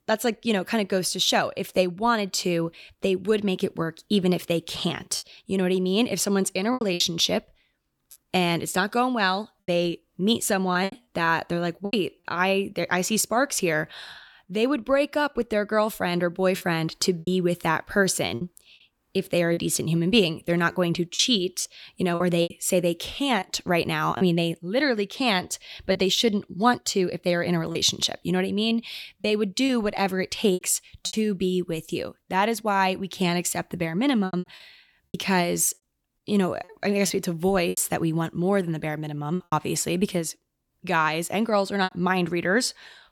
that's like, you know, kind of goes to show if they wanted to, they would make it work even if they can't. You know what I mean? If someone's in a relationship and it's not going well, they meet someone that they're like, "Wait, I I see sparks here." They would break up with their girlfriend or boyfriend to be with that person if they are a decent human being. They're not going to cheat, you know, or they say they can't right now. I mean, they literally can't, but they shouldn't want to if they are in a relationship. You know what I mean? They would do whatever it takes to be with you. That is why we can't accept the bare minimum because, you know, I guess it's a voice that we want more than the bare minimum, obviously, because guys and girls are not mind readers,